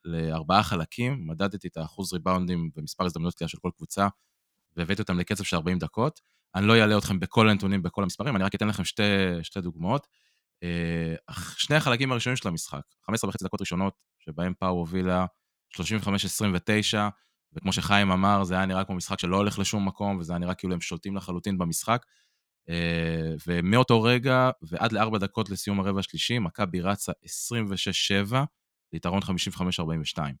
לארבעה ל- חלקים, מדדתי את האחוז ריבאונדים ומספר הזדמנויות קליעה של כל קבוצה, והבאתי אותם לקצב של 40 דקות. אני לא אעלה אתכם בכל הנתונים, בכל המספרים, אני רק אתן לכם שתי, שתי דוגמאות. שני החלקים הראשונים של המשחק, 15 וחצי דקות ראשונות, שבהם פאו הובילה 35-29, וכמו שחיים אמר, זה היה נראה כמו משחק שלא הולך לשום מקום, וזה היה נראה כאילו הם שולטים לחלוטין במשחק. ומאותו רגע ועד לארבע דקות לסיום הרבע השלישי, מכבי רצה 26-7, ליתרון 55